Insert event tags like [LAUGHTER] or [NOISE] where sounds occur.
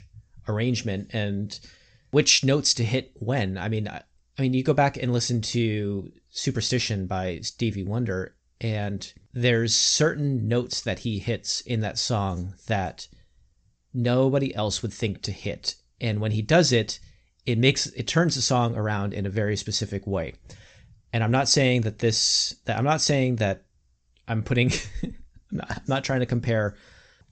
arrangement and which notes to hit when I mean I, I mean you go back and listen to superstition by Stevie Wonder and there's certain notes that he hits in that song that nobody else would think to hit and when he does it it makes it turns the song around in a very specific way and i'm not saying that this that i'm not saying that i'm putting [LAUGHS] I'm, not, I'm not trying to compare